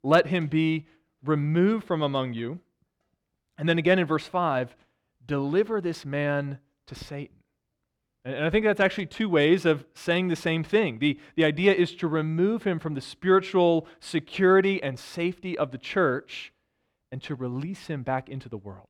let him be removed from among you. And then again in verse 5, deliver this man to Satan. And I think that's actually two ways of saying the same thing. The, the idea is to remove him from the spiritual security and safety of the church and to release him back into the